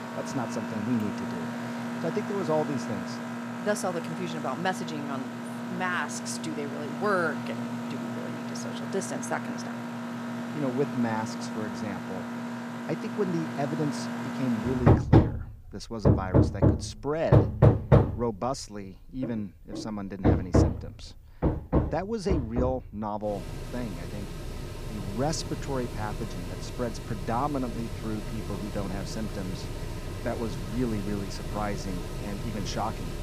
that's not something we need to do so i think there was all these things thus all the confusion about messaging on masks do they really work and do we really need to social distance that kind of stuff. you know with masks for example i think when the evidence became really clear this was a virus that could spread robustly even if someone didn't have any symptoms that was a real novel thing i think a respiratory pathogen that spreads predominantly through people who don't have symptoms that was really really surprising and even shocking